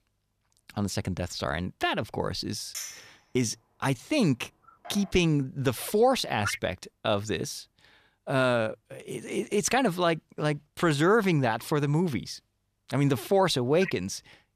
on the second Death Star, and that, of course, is is I think keeping the force aspect of this uh, it, it, it's kind of like like preserving that for the movies I mean the force awakens